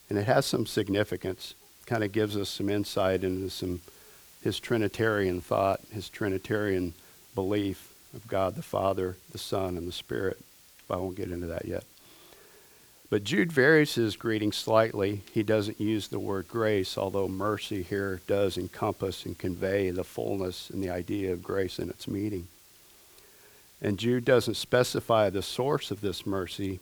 And it has some significance. Kind of gives us some insight into some his Trinitarian thought, his Trinitarian belief of God the Father, the Son, and the Spirit. But I won't get into that yet. But Jude varies his greeting slightly. He doesn't use the word grace, although mercy here does encompass and convey the fullness and the idea of grace in its meaning. And Jude doesn't specify the source of this mercy,